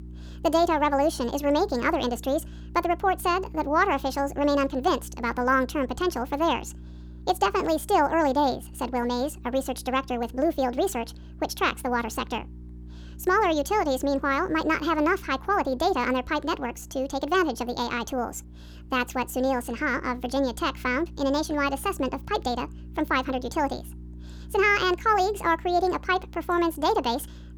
The data revolution is remaking other industries, but the report said that water officials remain unconvinced about the long-term potential for theirs. It's definitely still early days, said Will Mays, a research director with Bluefield Research, which tracks the water sector. Smaller utilities, meanwhile, might not have enough high-quality data on their pipe networks to take advantage of the AI tools. That's what Sunil Sinha of Virginia Tech found in a nationwide assessment of pipe data from 500 utilities. Sinha and colleagues are creating a pipe performance database